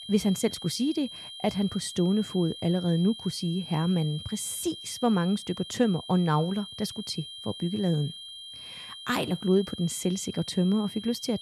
hvis han selv skulle sige det, at han på stående fod allerede nu kunne sige herremanden præcis, hvor mange stykker tømmer og navler, der skulle til for at bygge laden. Ejler glødede på den selvsikre tømmer og fik lyst til